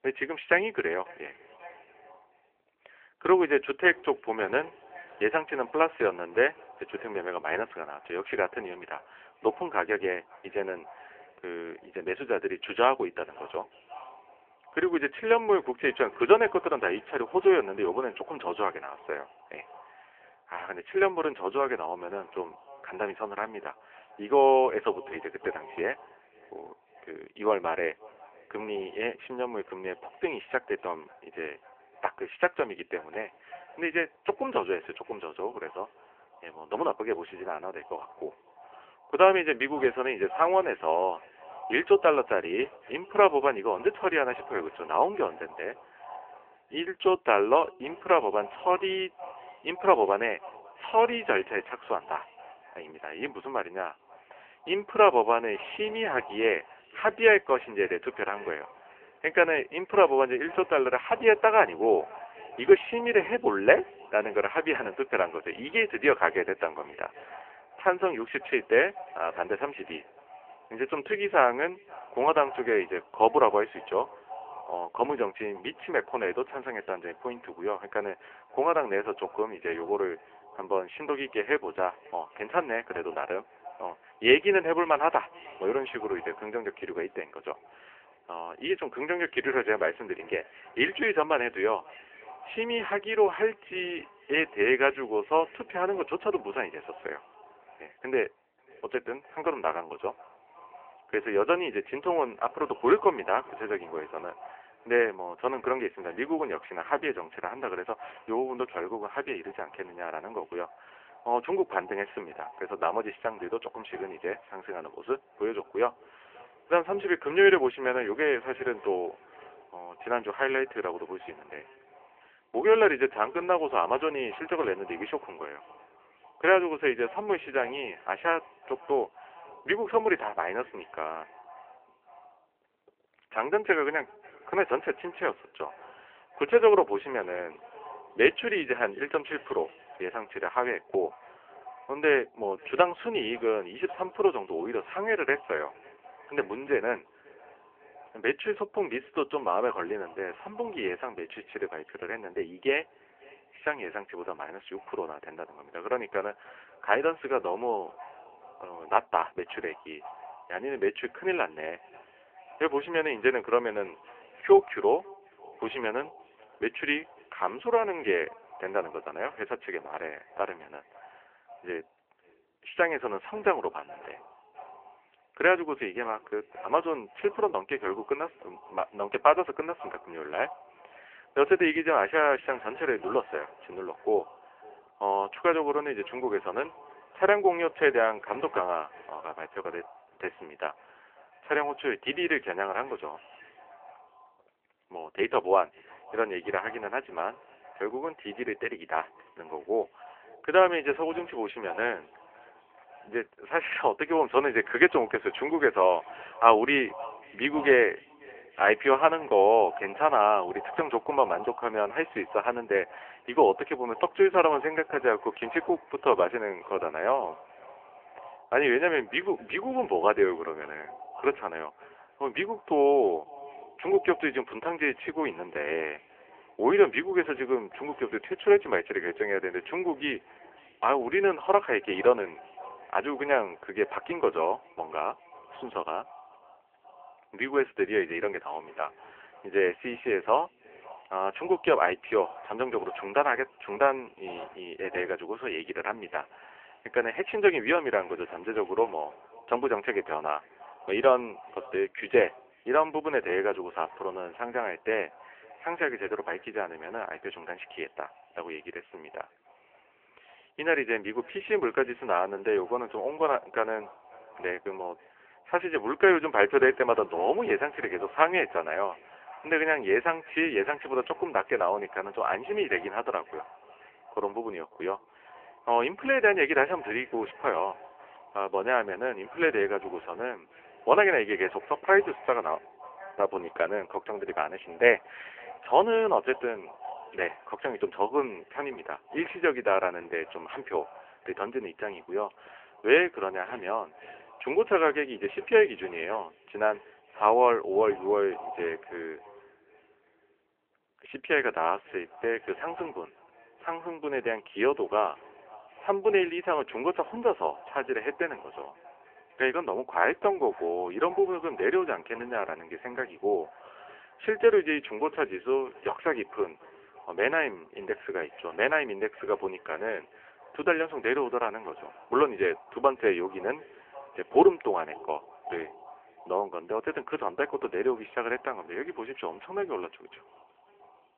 그런데 지금 시장이 그래요. 예. 그리고 이제 주택 쪽 보면은 예상치는 플러스였는데, 이제 주택 매매가 마이너스가 나왔죠. 역시 같은 이유입니다. 높은 가격에 이제는 그, 이제 매수자들이 주저하고 있다는 거죠. 그리고 이제 7년물 국채 입찰은 그 전에 것들은 다 입찰이 호조였는데, 이번엔 조금 저조하게 나왔어요. 예. 아, 근데 7년물은 저조하게 나오면은 좀 간담이 선을 합니다. 이거에서부터 이제 그때 당시에 그 2월 말에 금리의 10년물 금리의 폭등이 시작됐던 이제 딱그 시작점이기 때문에. 근데 이제 조금 저조했어요. 조금 저조. 그래서 예, 뭐 너무 나쁘게 보시진 않아도 될것 같고. 그 다음에 이제 미국에서는 이제 상원에서 1조 달러짜리 인프라법안 이거 언제 처리하나 싶어요. 그죠. 나온 게 언젠데. 1조 달러 인프라법안 처리, 인프라법안에 처리 절차에 착수한다. 아입니다. 이게 무슨 말이냐. 인프라법안에 심의하기에 합의할 것인지에 대해 투표를 한 거예요. 그러니까, 는 인프라법원제 1조 달러를 합의했다가 아니고, 이거 심의를 해볼래? 라는 걸 합의하는 투표를 한 거죠. 이게 드디어 가게 됐단 겁니다. 찬성 67대, 반대 32. 이제 좀 특이사항은 공화당 쪽에 이제 거부라고 할수 있죠. 어, 거무정치 미치메코네에도 찬성했다는 점이 포인트고요. 그러니까, 는 공화당 내에서 조금 이제 요거를 한번 심도 깊게 해보자. 어, 괜찮네. 그래도 나름. 어, 얘기는 해볼만 하다. 뭐 이런 식으로 이제 긍정적 기류가 있다 인거죠어 이게 좀 긍정적 기류를 제가 말씀드린 게 일주일 전만 해도요 심의하기로 할지에 대해 가지고서 투표하는 것조차도 무산이 됐었어요 예 근데 어쨌든 한 걸음 나간 거죠 그래서 여전히 이제 진통은 앞으로도 보일 겁니다 구체적인 거에서는 근데 뭐 저는 그런 게 있습니다 미국은 역시나 합의의 정치를 한다 그래서 요 부분도 결국은 합의에 이르지 않겠느냐라는 거고요. 어, 중국 반등했습니다. 그래서 나머지 시장들도 조금씩은 이제 상승하는 모습 보여줬고요. 그다음 30일 금요일에 보시면은 요게 사실은 또 어, 지난주 하이라이트라고도 볼수 있는데 목요일 날 이제 장 끝나고서 아마존이 실적을 냈는데 이게 쇼크인 거예요. 그래 가지고서 이제 선물 시장이 아시아 쪽도 미국 선물이 다 마이너스니까 장 전체가 그냥 그날 전체 침체였었죠. 구체적으로 보시면은 매출이 이제 한1.7% 예상치를 하회했고 그런데 뭐 주당 순이익은 23% 정도 오히려 상회를 했어요. 근데 문제는 매출 소폭 미스도 좀 마음에 걸리는데 3분기 예상 매출치를 발표를 했는데 이게 시장 예상치보다 마이너스 6%나 된다는 겁니다. 그러니까는 가이던스가 너무 어, 낮다 매출액이 아니면 매출 큰일 났네. 여기 보시면은 이제는 그러면은 QoQ로 보시면은 매출이 감소라는 게 된다는 거잖아요 회사 측의 말에 따르면은 이제 시장에서는 성장으로 봤는데 그래 가지고서 이게 아마 그 아마존 7% 넘게 결국 끝났 넘게 빠져서 끝났습니다 금요일 날 근데 어쨌든 이 기준 아시아 시장 전체를 눌렀어요 진 눌렀고 어 추가적으로는 이제 중국에서는 차량 공유업체에 대한 감독 강화가 발표가 됐습니다 차량 호출의 dd를 겨냥을 한 거죠 뭐 데이터 보안 이런 얘기를 하기는 하지만 결국은 디디를 때리기다 는 거고 그 다음에 이제 서구증시 보시면은 이제 사실 어떻게 보면 저는 이제 그게 좀 웃겼어요 중국에서 아 우리 미국에 IPO 하는 거 괜찮아 우리 특정 조건만 만족하면 할수 있어 하는데 이거 어떻게 보면 떡조이 사람은 생각하지 않고 김치국부터 마시는 거잖아요 아니 왜냐면 미국 미국은 뭐가 돼요 그러면은 그렇잖아요 미국도 중국 기업들이 지금 분탕질치고 있는데. 오히려 미국에서 지금 중국 기업들이 퇴출했지 말지를 결정해야 되는데 중국이, 아, 우리는 허락할게. 이러는 아주 그냥 그게 바뀐 거죠. 뭔가 순서가. 미국에서 드디어 이제 이런 게 나옵니다. 이제 SEC에서 아, 중국 기업 IPO, 잠정적으로 중단하겠, 중단에 대해 가지고서 얘기를 합니다. 그러니까 는 핵심적인 위험이라는 거죠. 잠재적으로 뭐 정부 정책의 변화, 뭐 이런 것들, 규제, 이런 부분에 대해 가지고서 앞으로는 상장할 때 상세하게 제대로 밝히지 않으면 IPO 중단시키겠다. 라고 얘기를 했습니다. 이날 이제 미국 PC 물가지수 나왔는데 요거는 좀온건한까는 네, 그 뭐, 사실 이제 물가 요즘 발표될 때마다 너무 예상치를 계속 상회했잖아요. 근데 그냥 예상치, 예상치보다 조금 낮게 나오니까는 좀 안심이 되긴 하더라고요. 그런 부분이었고요. 어, 인플레이에 대한 얘기 다시 한번 드리고 싶어요. 아, 뭐냐 하면은 인플레이에 대해서는 워낙에 나이게 계속 서프라이즈 숫자가 나왔다 보니까는 걱정들이 많으신데, 저는 어쨌든, 네, 걱정이 좀 적은 편입니다. 일시적이다라는 데좀한 표를 던지는 입장이고요. 왜 그러냐 하면, 중고차 가격이 이제 CPI 기준이에요. 지난 4월, 5월, 6월 이제 그 CPI가 나왔을 때그 상승분, 상승분에 대한 기여도가 3분의 1 이상을 중고차 혼자서 차지를 했다는 거죠. 그러니까 이건 너무 과했던 거고, 이런 부분은 그럼 내려오지 않겠느냐라는 게 생각이고, 실제로 이제 중고차 지수 역사 깊은 메나임 인덱스가 있죠. 메나임 인덱스가 보니까는 두달 연속 내려오더라는 거죠. 물론 이제 두 번째 여기는 이제 보름 동안 에 꺼를 넣은 건데 어쨌든 그전달 것도 내려오기 시작을 했다 겁니다. 여기 보십시오. 엄청나게 올랐죠.